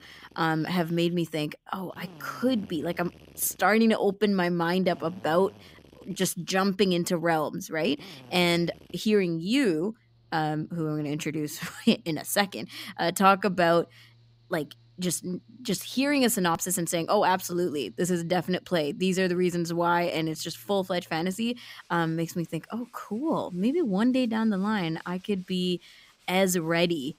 um, have made me think, oh, I could be, like, I'm starting to open my mind up about just jumping into realms right and hearing you um who i'm going to introduce in a second uh talk about like just just hearing a synopsis and saying oh absolutely this is a definite play these are the reasons why and it's just full-fledged fantasy um makes me think oh cool maybe one day down the line i could be as ready